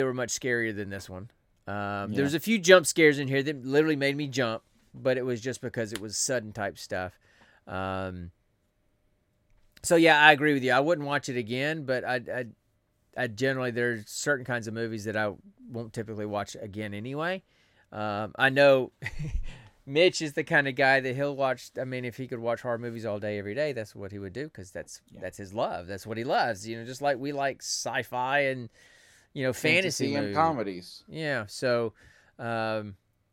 were much scarier than this one um, yeah. there's a few jump scares in here that literally made me jump but it was just because it was sudden type stuff um, so yeah i agree with you i wouldn't watch it again but i i generally there's certain kinds of movies that i won't typically watch again anyway um, i know Mitch is the kind of guy that he'll watch I mean if he could watch horror movies all day every day that's what he would do cuz that's yeah. that's his love that's what he loves you know just like we like sci-fi and you know fantasy and, and comedies yeah so um,